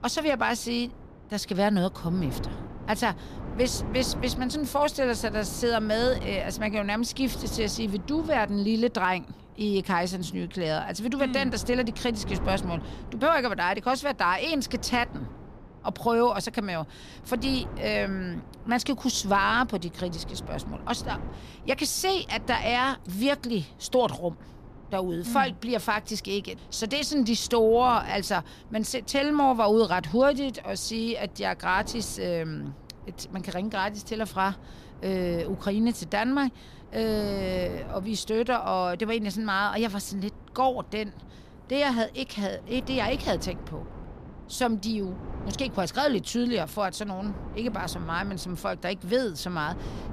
Og så vil jeg bare sige, der skal være noget at komme efter. Altså, hvis, hvis, hvis man sådan forestiller sig, der sidder med, øh, altså man kan jo nærmest skifte til at sige, vil du være den lille dreng i kejsernes nye klæder? Altså vil du være hmm. den, der stiller de kritiske spørgsmål? Du behøver ikke at være dig, det kan også være dig. En skal tage den og prøve, og så kan man jo, fordi øh, man skal jo kunne svare på de kritiske spørgsmål. Og så der, Jeg kan se, at der er virkelig stort rum derude, folk mm. bliver faktisk ikke så det er sådan de store, altså men Telmor var ude ret hurtigt og sige, at de er gratis øh, et, man kan ringe gratis til og fra øh, Ukraine til Danmark øh, og vi støtter og det var egentlig sådan meget, og jeg var sådan lidt gård den, det jeg havde ikke havde det jeg ikke havde tænkt på som de jo måske kunne have skrevet lidt tydeligere for at sådan nogen, ikke bare som mig, men som folk der ikke ved så meget